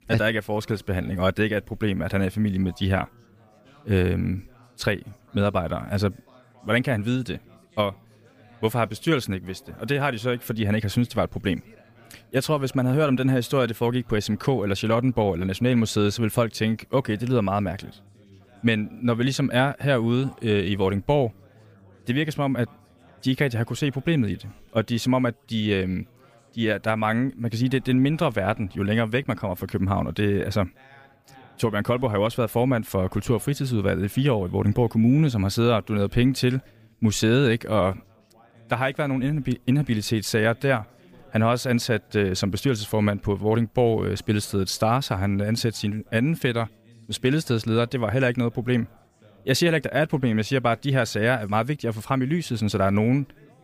At der ikke er forskelsbehandling, og at det ikke er et problem, at han er familie med de her øh, tre medarbejdere. Altså, hvordan kan han vide det? Og hvorfor har bestyrelsen ikke vidst det? Og det har de så ikke, fordi han ikke har syntes, det var et problem. Jeg tror, hvis man havde hørt om den her historie, at det foregik på SMK, eller Charlottenborg, eller Nationalmuseet, så ville folk tænke, okay, det lyder meget mærkeligt. Men når vi ligesom er herude øh, i Vordingborg, det virker som om, at de ikke rigtig har kunnet se problemet i det. Og det er som om, at de... Øh, Ja, der er mange, man kan sige, det, det er en mindre verden, jo længere væk man kommer fra København, og det altså... Torbjørn Kolbo har jo også været formand for Kultur- og fritidsudvalget i fire år i Vordingborg Kommune, som har siddet og doneret penge til museet, ikke? og der har ikke været nogen inhabilitetssager der. Han har også ansat øh, som bestyrelsesformand på Vordingborg øh, spillestedet Stars. så han ansat sin anden fætter som spillestedsleder. Det var heller ikke noget problem. Jeg siger heller ikke, der er et problem. Jeg siger bare, at de her sager er meget vigtige at få frem i lyset, så der er nogen